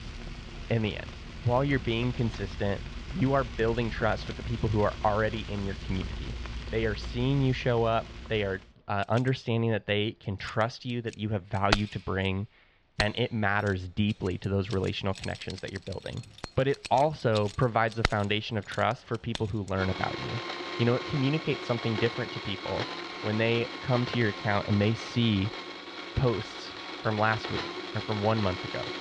in the end. While you're being consistent, you are building trust with the people who are already in your community. They are seeing you show up. They are uh, understanding that they can trust you, that you have value to bring, and it matters deeply to those relational connections that you're building. But it also provides a foundation of trust for people who learn about you. You know, it communicates something different to people when they come to your account and they see posts from last week or from one month ago,